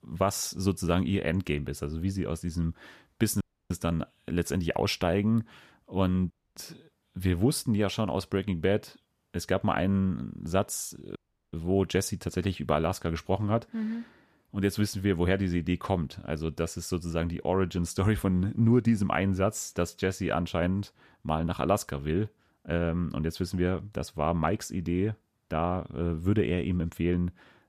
was sozusagen ihr Endgame ist, also wie sie aus diesem Business dann letztendlich aussteigen. Und wir wussten ja schon aus Breaking Bad, es gab mal einen Satz, wo Jesse tatsächlich über Alaska gesprochen hat. Mhm. Und jetzt wissen wir, woher diese Idee kommt. Also, das ist sozusagen die Origin-Story von nur diesem einen Satz, dass Jesse anscheinend mal nach Alaska will. Und jetzt wissen wir, das war Mikes Idee. Da würde er ihm empfehlen,